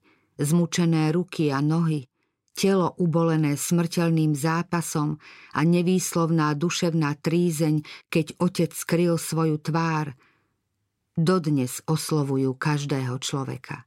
zmučené ruky a nohy, Telo ubolené smrteľným zápasom a nevýslovná duševná trízeň, keď otec skryl svoju tvár, dodnes oslovujú každého človeka.